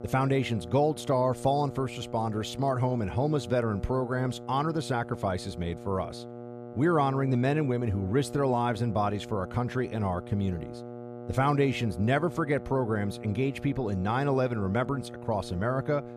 The Foundation's Gold Star, Fallen First Responders, Smart Home, and Homeless Veteran programs honor the sacrifices made for us. We're honoring the men and women who risk their lives and bodies for our country and our communities. The Foundation's Never Forget programs engage people in 9 11 remembrance across America.